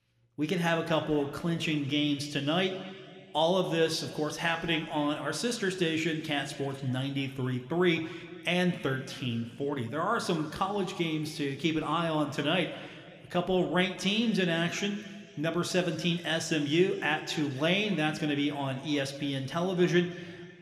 We could have a couple of clinching games tonight. All of this, of course, happening on our sister station, Cat Sports 933 and 1340. There are some college games to keep an eye on tonight, a couple of ranked teams in action. Number 17, SMU at Tulane. That's going to be on ESPN television.